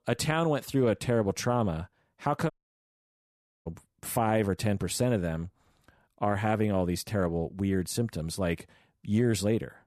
a town went through a terrible trauma. How come five or 10% of them are having all these terrible weird symptoms like years later,